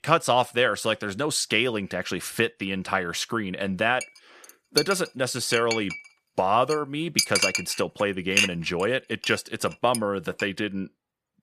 cuts off there. So like, there's no scaling to actually fit the entire screen, and that that doesn't necessarily bother me because I can still play the game and enjoy it. It just it's a bummer that they didn't